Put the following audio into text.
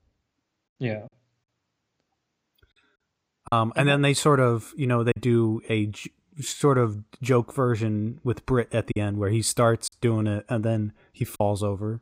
Yeah. Um, and then they sort of, you know, they do a sort of joke version with Brit at the end where he starts doing it and then he falls over.